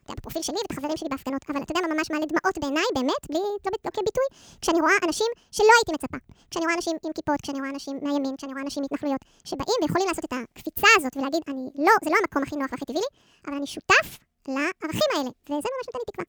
בפרופיל שלי ואת החברים שלי בהפגנות, אבל אתה יודע מה, ממש מה, לדמעות בעיניי, באמת, בלי, לא, לא, לא כביטוי, כשאני רואה אנשים שלא הייתי מצפה. כשאני רואה אנשים עם כיפות, כשאני רואה אנשים מהימין, כשאני רואה אנשים מהתנחלויות שבאים ויכולים לעשות את הקפיצה הזאת ולהגיד, אני לא, זה לא המקום הכי נוח והכי טבעי לי, אבל אני שותף לערכים האלה, וזה ממש נותן לי תקווה.